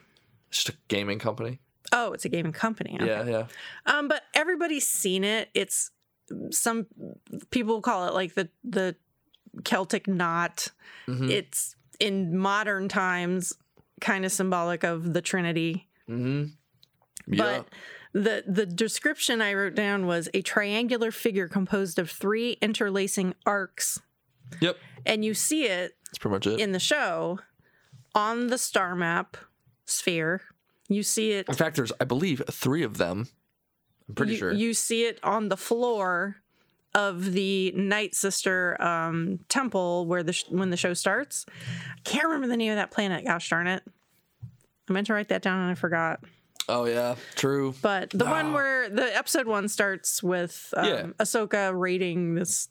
It's just a gaming company. Oh, it's a gaming company. Okay. Yeah, yeah. Um, but everybody's seen it. It's some people call it like the the. Celtic knot. Mm-hmm. It's in modern times, kind of symbolic of the Trinity. Mm-hmm. Yeah. But the the description I wrote down was a triangular figure composed of three interlacing arcs. Yep, and you see it. That's pretty much it in the show, on the star map sphere. You see it. In fact, there's I believe three of them. I'm pretty you, sure. You see it on the floor. Of the Night Sister um, temple where the sh- when the show starts. I can't remember the name of that planet, gosh darn it. I meant to write that down and I forgot. Oh yeah, true. But the nah. one where the episode one starts with um yeah. Ahsoka raiding this